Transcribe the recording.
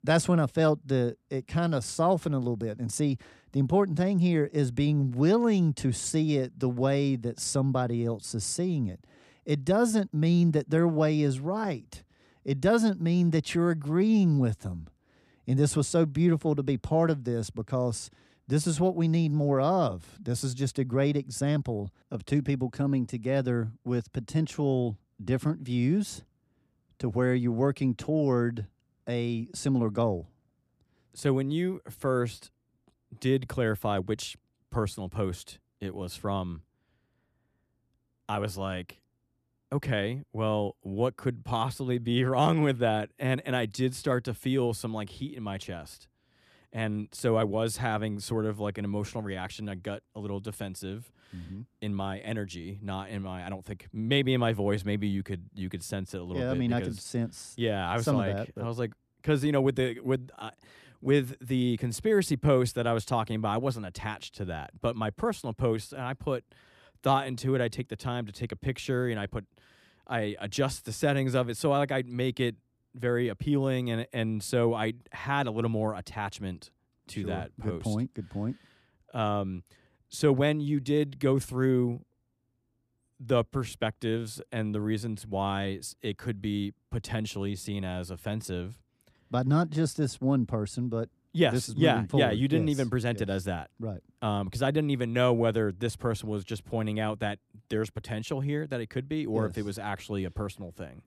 that's when I felt that it kind of softened a little bit. And see, the important thing here is being willing to see it the way that somebody else is seeing it. It doesn't mean that their way is right, it doesn't mean that you're agreeing with them. And this was so beautiful to be part of this because this is what we need more of. This is just a great example of two people coming together with potential different views to where you're working toward a similar goal. So when you first did clarify which personal post it was from I was like okay well what could possibly be wrong with that and and I did start to feel some like heat in my chest. And so I was having sort of like an emotional reaction I got a little defensive mm-hmm. in my energy not in my I don't think maybe in my voice maybe you could you could sense it a little yeah, bit Yeah, I mean because, I could sense Yeah, I was some like that, I was like cuz you know with the with uh, with the conspiracy post that I was talking about I wasn't attached to that but my personal post and I put thought into it I take the time to take a picture and I put I adjust the settings of it so I, like I'd make it very appealing, and and so I had a little more attachment to sure, that post. Good point. Good point. Um, so when you did go through the perspectives and the reasons why it could be potentially seen as offensive, but not just this one person, but. Yes. This is yeah. Yeah. Yeah. You didn't yes. even present yes. it as that, right? Because um, I didn't even know whether this person was just pointing out that there's potential here that it could be, or yes. if it was actually a personal thing.